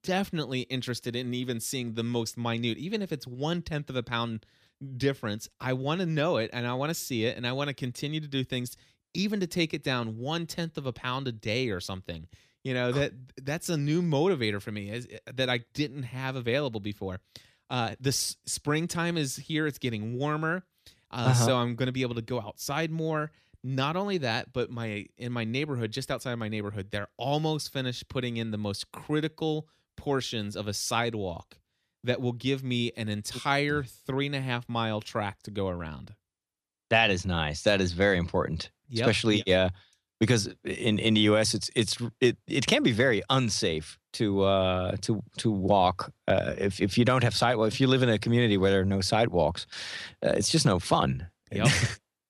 definitely interested in even seeing the most minute even if it's one tenth of a pound difference I want to know it and I want to see it and I want to continue to do things even to take it down one tenth of a pound a day or something you know oh. that that's a new motivator for me is that I didn't have available before uh, The springtime is here it's getting warmer uh, uh-huh. so I'm gonna be able to go outside more. Not only that, but my in my neighborhood, just outside of my neighborhood, they're almost finished putting in the most critical portions of a sidewalk that will give me an entire three and a half mile track to go around. That is nice. That is very important. Yep, Especially yep. Uh, because in, in the US it's it's it, it can be very unsafe to uh to to walk uh, if, if you don't have sidewalk, well, if you live in a community where there are no sidewalks, uh, it's just no fun. Yep.